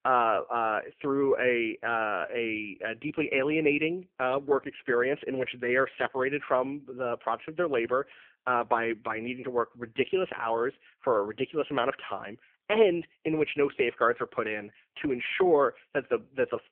uh, through a, uh, a a deeply alienating uh, work experience, in which they are separated from the product of their labor uh, by by needing to work ridiculous hours for a ridiculous amount of time, and in which no safeguards were put in to ensure that the that the,